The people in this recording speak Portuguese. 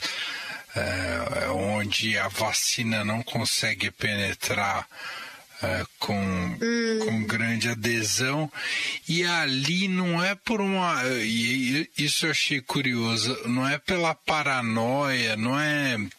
É onde a vacina não consegue penetrar é, com, hum. com grande adesão e ali não é por uma isso eu achei curioso não é pela paranoia, não é